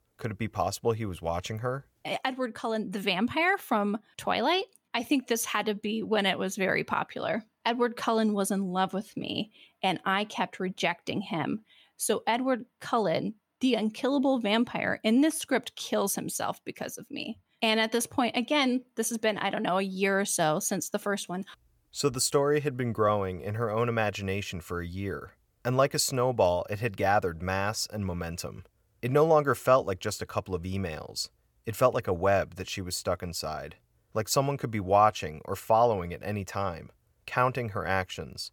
Could it be possible he was watching her? Edward Cullen, the vampire from Twilight. I think this had to be when it was very popular. Edward Cullen was in love with me and I kept rejecting him. So, Edward Cullen, the unkillable vampire in this script, kills himself because of me. And at this point, again, this has been, I don't know, a year or so since the first one. So, the story had been growing in her own imagination for a year. And like a snowball, it had gathered mass and momentum. It no longer felt like just a couple of emails. It felt like a web that she was stuck inside, like someone could be watching or following at any time, counting her actions,